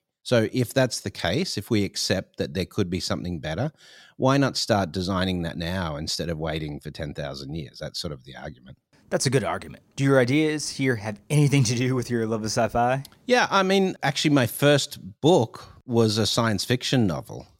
So if that's the case, if we accept that there could be something better, why not start designing that now instead of waiting for ten thousand years? That's sort of the argument. That's a good argument. Do your ideas here have anything to do with your love of sci-fi? Yeah, I mean, actually, my first book was a science fiction novel,